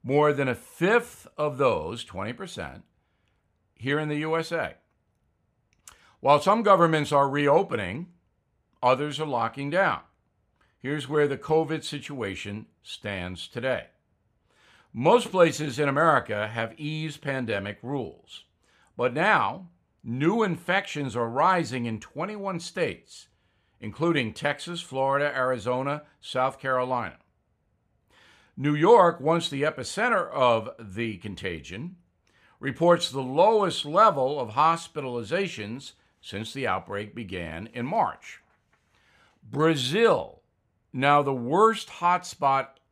more than a fifth of those, 20%, here in the USA. While some governments are reopening, others are locking down. Here's where the COVID situation stands today. Most places in America have eased pandemic rules, but now new infections are rising in 21 states. Including Texas, Florida, Arizona, South Carolina. New York, once the epicenter of the contagion, reports the lowest level of hospitalizations since the outbreak began in March. Brazil, now the worst hotspot